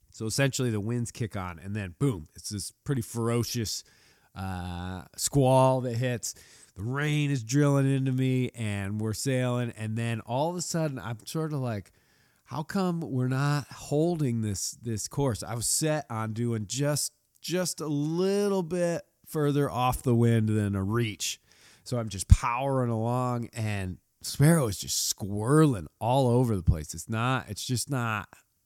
so essentially the winds kick on and then boom it's this pretty ferocious uh, squall that hits the rain is drilling into me and we're sailing and then all of a sudden i'm sort of like how come we're not holding this this course i was set on doing just just a little bit further off the wind than a reach so i'm just powering along and sparrow is just squirreling all over the place it's not it's just not